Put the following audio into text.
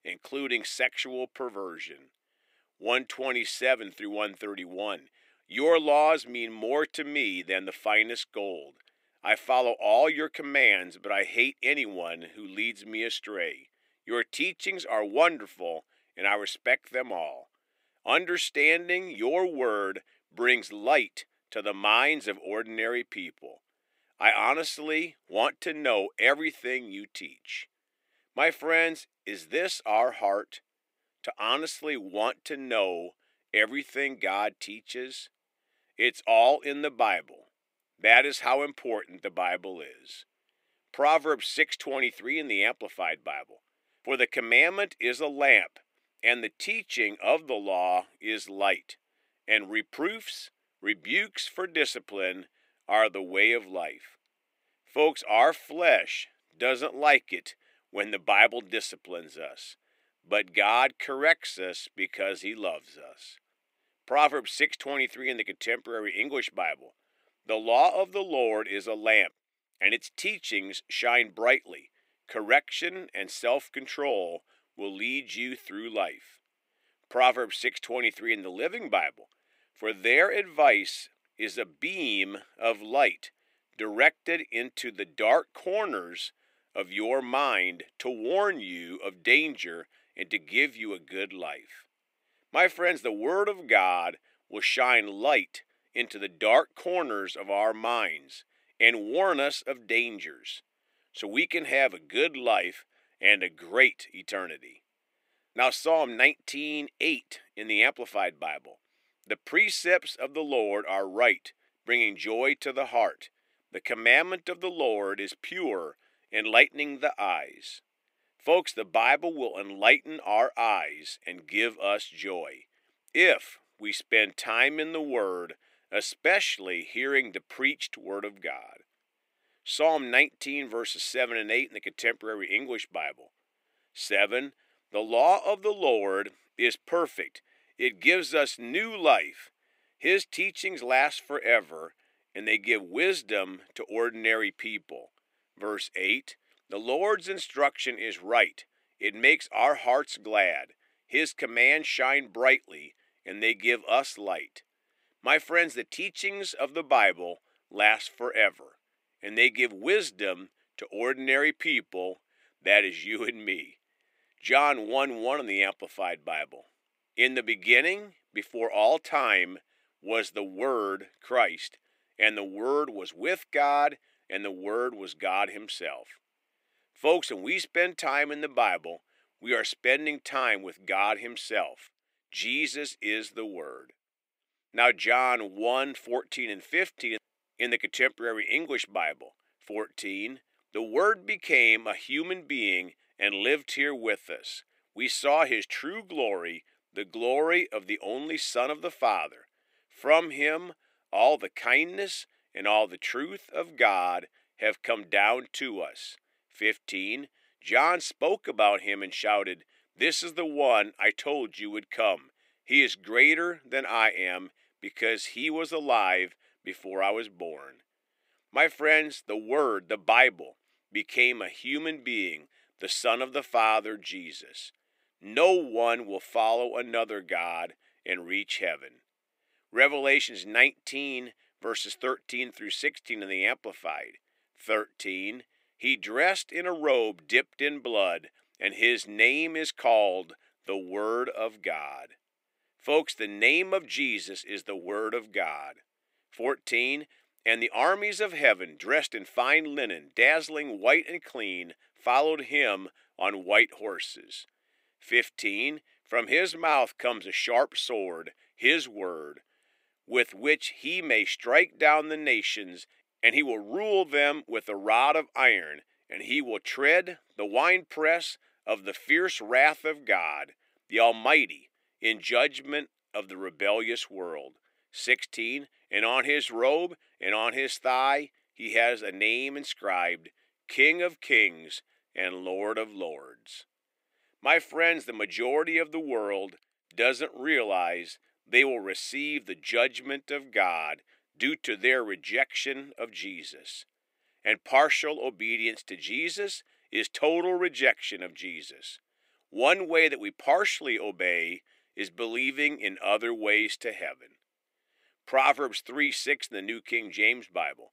including sexual perversion 127 through 131 your laws mean more to me than the finest gold i follow all your commands but i hate anyone who leads me astray your teachings are wonderful and i respect them all understanding your word brings light to the minds of ordinary people I honestly want to know everything you teach. My friends, is this our heart to honestly want to know everything God teaches? It's all in the Bible. That is how important the Bible is. Proverbs 6:23 in the amplified Bible. For the commandment is a lamp, and the teaching of the law is light and reproofs, rebukes for discipline, are the way of life folks our flesh doesn't like it when the bible disciplines us but god corrects us because he loves us proverbs 6.23 in the contemporary english bible the law of the lord is a lamp and its teachings shine brightly correction and self-control will lead you through life proverbs 6.23 in the living bible for their advice is a beam of light directed into the dark corners of your mind to warn you of danger and to give you a good life my friends the word of god will shine light into the dark corners of our minds and warn us of dangers so we can have a good life and a great eternity now psalm 19:8 in the amplified bible the precepts of the Lord are right, bringing joy to the heart. The commandment of the Lord is pure, enlightening the eyes. Folks, the Bible will enlighten our eyes and give us joy if we spend time in the Word, especially hearing the preached Word of God. Psalm 19, verses 7 and 8 in the Contemporary English Bible. 7. The law of the Lord is perfect it gives us new life. his teachings last forever, and they give wisdom to ordinary people. verse 8: "the lord's instruction is right. it makes our hearts glad. his commands shine brightly, and they give us light." my friends, the teachings of the bible last forever, and they give wisdom to ordinary people, that is you and me. john 1:1 in the amplified bible. In the beginning, before all time, was the Word Christ, and the Word was with God, and the Word was God Himself. Folks, when we spend time in the Bible, we are spending time with God Himself. Jesus is the Word. Now, John 1 14 and 15 in the contemporary English Bible. 14 The Word became a human being and lived here with us. We saw His true glory. The glory of the only Son of the Father. From him all the kindness and all the truth of God have come down to us. 15. John spoke about him and shouted, This is the one I told you would come. He is greater than I am because he was alive before I was born. My friends, the Word, the Bible, became a human being, the Son of the Father, Jesus. No one will follow another God and reach heaven. Revelations 19, verses 13 through 16 in the Amplified. 13. He dressed in a robe dipped in blood, and his name is called the Word of God. Folks, the name of Jesus is the Word of God. 14. And the armies of heaven, dressed in fine linen, dazzling white and clean, followed him on white horses. 15. From his mouth comes a sharp sword, his word, with which he may strike down the nations, and he will rule them with a rod of iron, and he will tread the winepress of the fierce wrath of God, the Almighty, in judgment of the rebellious world. 16. And on his robe and on his thigh he has a name inscribed King of Kings and Lord of Lords. My friends the majority of the world doesn't realize they will receive the judgment of God due to their rejection of Jesus and partial obedience to Jesus is total rejection of Jesus one way that we partially obey is believing in other ways to heaven proverbs 3:6 in the new king james bible